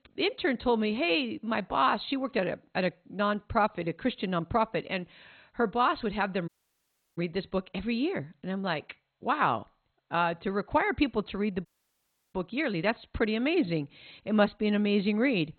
The intern told me, Hey, my boss, she worked at a at a nonprofit, a Christian nonprofit, and her boss would have them read this book every year. And I'm like, Wow, uh, to require people to read the book yearly, that's pretty amazing. It must be an amazing read.